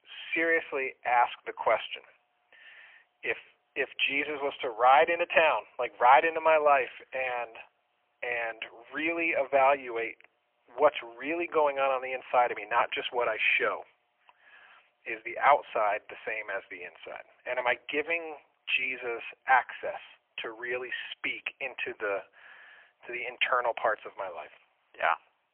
seriously ask the question if, if Jesus was to ride into town, like ride into my life, and and really evaluate what's really going on on the inside of me, not just what I show. Is the outside the same as the inside? And am I giving Jesus access to really speak into the to the internal parts of my life? Yeah,